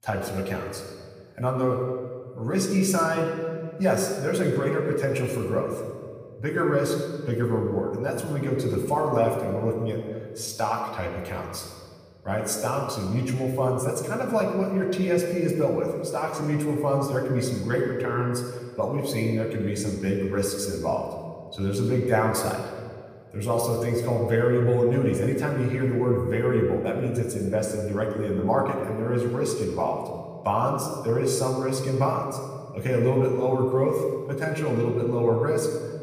types of accounts. And on the risky side, yes, there's a greater potential for growth, bigger risk, bigger reward. And that's when we go to the far left and we're looking at stock type accounts right stocks and mutual funds that's kind of like what your tsp is built with stocks and mutual funds there can be some great returns but we've seen there can be some big risks involved so there's a big downside there's also things called variable annuities anytime you hear the word variable that means it's invested directly in the market and there is risk involved bonds there is some risk in bonds okay a little bit lower growth potential a little bit lower risk